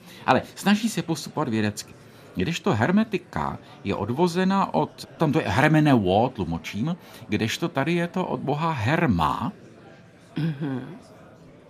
ale snaží se postupovat vědecky. Když to hermetika je odvozena od. Tam to je wo, tlumočím. Když to tady je to od Boha Herma. Mm-hmm.